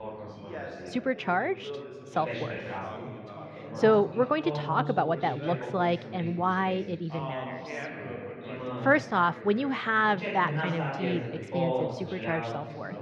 supercharged self worth. So, we're going to talk about what that looks like and why it even matters. First off, when you have that kind of deep, expansive, supercharged self